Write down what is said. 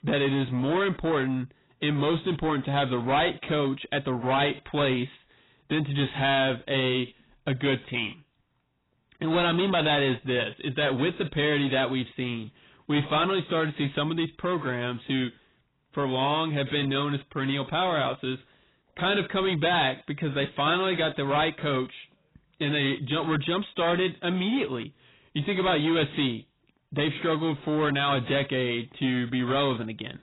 that it is more important and most important to have the right coach at the right place than to just have a, a good team and what i mean by that is this is that with the parity that we've seen we finally started to see some of these programs who for long have been known as perennial powerhouses kind of coming back because they finally got the right coach and they jump, were jump started immediately you think about usc they've struggled for now a decade to be relevant again